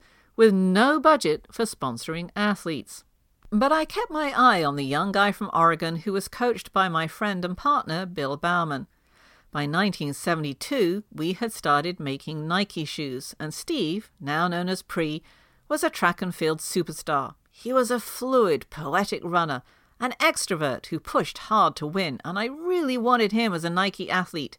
with no budget for sponsoring athletes but i kept my eye on the young guy from oregon who was coached by my friend and partner bill bowman. by nineteen seventy two we had started making nike shoes and steve now known as pre was a track and field superstar he was a fluid poetic runner an extrovert who pushed hard to win and i really wanted him as a nike athlete.